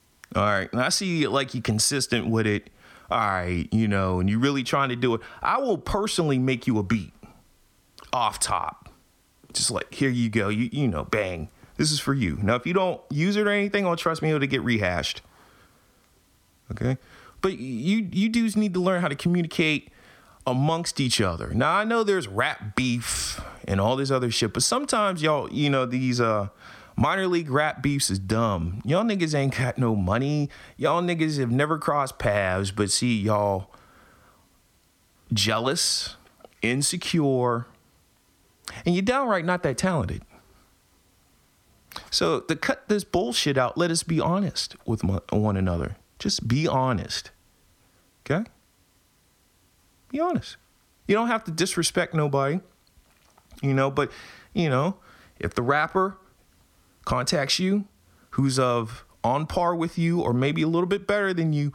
all right and i see it like you consistent with it all right you know and you're really trying to do it i will personally make you a beat off top just like here you go you you know bang this is for you now if you don't use it or anything don't trust me it'll get rehashed okay but you, you do need to learn how to communicate amongst each other now i know there's rap beef and all this other shit but sometimes y'all you know these uh Minor league rap beefs is dumb. Y'all niggas ain't got no money. Y'all niggas have never crossed paths, but see, y'all jealous, insecure, and you're downright not that talented. So, to cut this bullshit out, let us be honest with one another. Just be honest. Okay? Be honest. You don't have to disrespect nobody, you know, but, you know, if the rapper. Contacts you, who's of on par with you or maybe a little bit better than you.